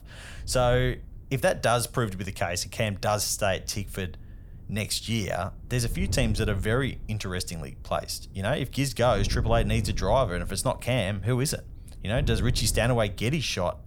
So if that does prove to be the case and Cam does stay at Tickford next year, there's a few teams that are very interestingly placed. You know, if Giz goes, Triple Eight needs a driver. And if it's not Cam, who is it? You know, does Richie Stanaway get his shot